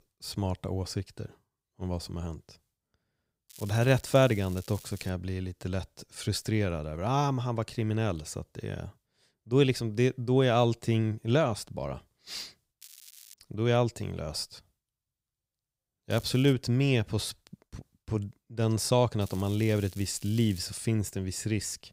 smarta åsikter om vad som har hänt Och det här rättfärdigandet också kan jag bli lite lätt frustrerad över Ah, men han var kriminell så att det är Då är liksom, det, då är allting löst bara då är allting löst. Jag är absolut med på, på, på den saken att om man lever ett visst liv så finns det en viss risk.